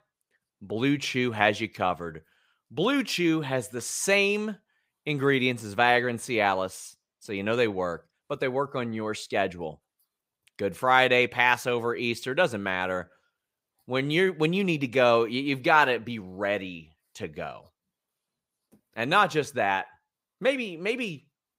Blue Chew has you covered. Blue Chew has the same ingredients as Viagra and Cialis. So you know they work, but they work on your schedule. Good Friday, Passover, Easter, doesn't matter. When you're when you need to go, you've got to be ready to go. And not just that, maybe, maybe